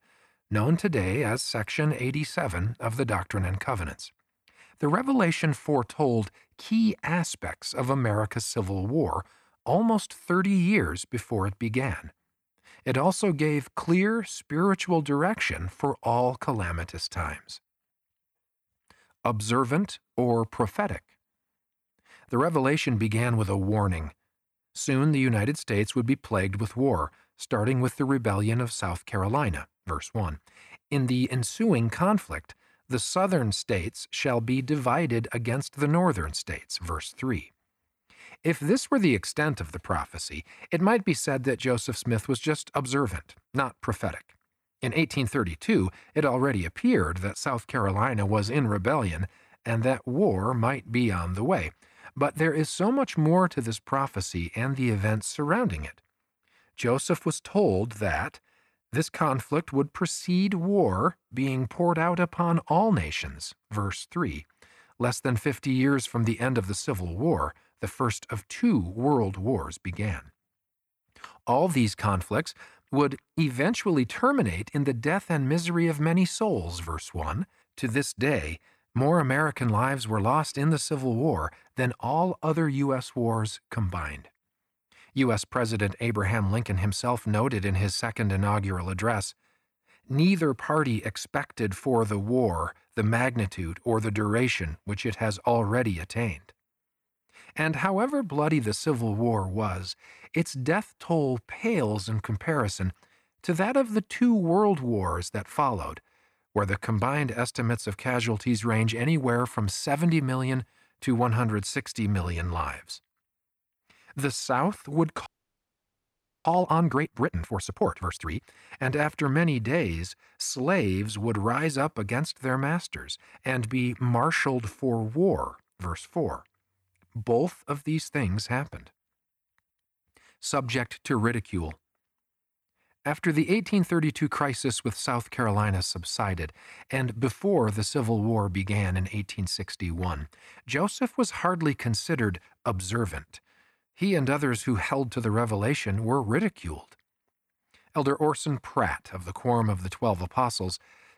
Known today as Section 87 of the Doctrine and Covenants. The revelation foretold key aspects of America's Civil War almost 30 years before it began. It also gave clear spiritual direction for all calamitous times. Observant or Prophetic The revelation began with a warning. Soon the United States would be plagued with war. Starting with the rebellion of South Carolina, verse 1. In the ensuing conflict, the southern states shall be divided against the northern states, verse 3. If this were the extent of the prophecy, it might be said that Joseph Smith was just observant, not prophetic. In 1832, it already appeared that South Carolina was in rebellion and that war might be on the way. But there is so much more to this prophecy and the events surrounding it. Joseph was told that this conflict would precede war being poured out upon all nations, verse 3. Less than 50 years from the end of the Civil War, the first of two world wars began. All these conflicts would eventually terminate in the death and misery of many souls, verse 1. To this day, more American lives were lost in the Civil War than all other U.S. wars combined. U.S. President Abraham Lincoln himself noted in his second inaugural address, neither party expected for the war the magnitude or the duration which it has already attained. And however bloody the Civil War was, its death toll pales in comparison to that of the two world wars that followed, where the combined estimates of casualties range anywhere from 70 million to 160 million lives. The South would call on Great Britain for support, verse 3, and after many days, slaves would rise up against their masters and be marshaled for war, verse 4. Both of these things happened. Subject to Ridicule After the 1832 crisis with South Carolina subsided, and before the Civil War began in 1861, Joseph was hardly considered observant. He and others who held to the revelation were ridiculed. Elder Orson Pratt of the Quorum of the Twelve Apostles